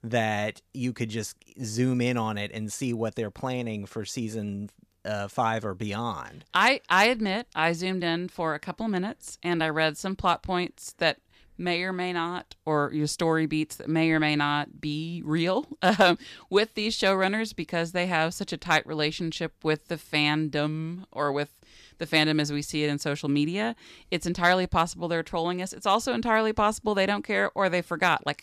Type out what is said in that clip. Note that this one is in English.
that you could just zoom in on it and see what they're planning for season uh, five or beyond i i admit i zoomed in for a couple of minutes and i read some plot points that May or may not, or your story beats that may or may not be real um, with these showrunners because they have such a tight relationship with the fandom or with the fandom as we see it in social media. It's entirely possible they're trolling us. It's also entirely possible they don't care or they forgot.